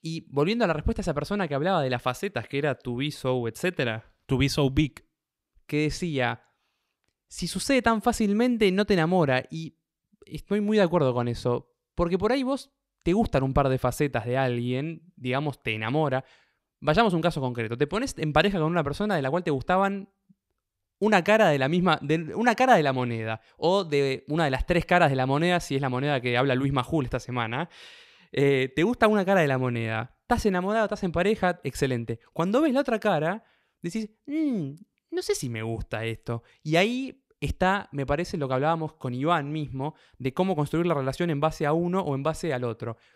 Y volviendo a la respuesta a esa persona que hablaba de las facetas, que era to be so etc. To be so big. Que decía, si sucede tan fácilmente no te enamora y... Estoy muy de acuerdo con eso, porque por ahí vos te gustan un par de facetas de alguien, digamos, te enamora. Vayamos a un caso concreto. Te pones en pareja con una persona de la cual te gustaban una cara de la misma. De una cara de la moneda. O de una de las tres caras de la moneda, si es la moneda que habla Luis Majul esta semana. Eh, te gusta una cara de la moneda. ¿Estás enamorado? ¿Estás en pareja? Excelente. Cuando ves la otra cara, decís. Mm, no sé si me gusta esto. Y ahí. Está, me parece, lo que hablábamos con Iván mismo, de cómo construir la relación en base a uno o en base al otro.